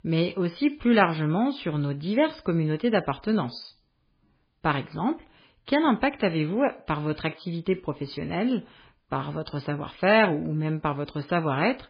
mais aussi plus largement sur nos diverses communautés d'appartenance. Par exemple, quel impact avez-vous par votre activité professionnelle, par votre savoir-faire ou même par votre savoir-être